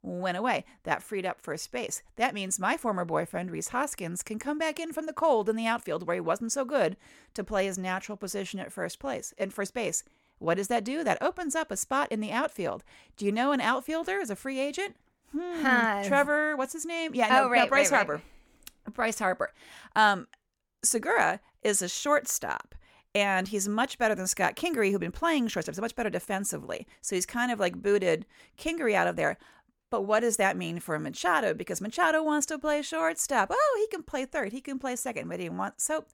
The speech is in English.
went away that freed up first base that means my former boyfriend reese hoskins can come back in from the cold in the outfield where he wasn't so good to play his natural position at first place in first base what does that do that opens up a spot in the outfield do you know an outfielder is a free agent hmm. trevor what's his name yeah no, oh, right, no, bryce right, right. harper bryce harper um, segura is a shortstop and he's much better than Scott Kingery, who has been playing shortstop. He's much better defensively. So he's kind of like booted Kingery out of there. But what does that mean for Machado? Because Machado wants to play shortstop. Oh, he can play third. He can play second. But he want? so